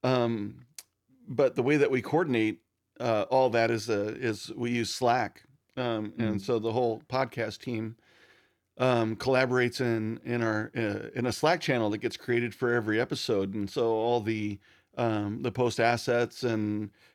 um, but the way that we coordinate uh, all that is uh, is we use Slack, um, mm-hmm. and so the whole podcast team um, collaborates in in our uh, in a Slack channel that gets created for every episode, and so all the um, the post assets and